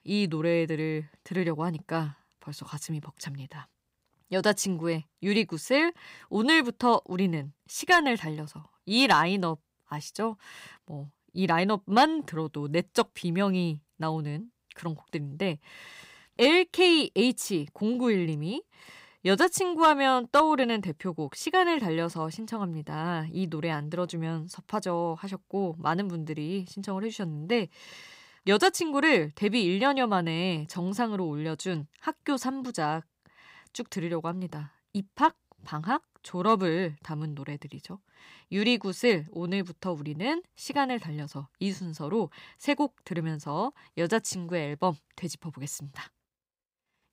이 노래들을 들으려고 하니까 벌써 가슴이 벅찹니다. 여자친구의 유리구슬, 오늘부터 우리는 시간을 달려서 이 라인업 아시죠? 뭐이 라인업만 들어도 내적 비명이 나오는 그런 곡들인데 LKH091님이 여자친구하면 떠오르는 대표곡 시간을 달려서 신청합니다. 이 노래 안 들어주면 섭하죠 하셨고 많은 분들이 신청을 해주셨는데 여자친구를 데뷔 1년여 만에 정상으로 올려준 학교 3부작 쭉 들으려고 합니다. 입학, 방학, 졸업을 담은 노래들이죠. 유리구슬 오늘부터 우리는 시간을 달려서 이 순서로 세곡 들으면서 여자친구의 앨범 되짚어 보겠습니다.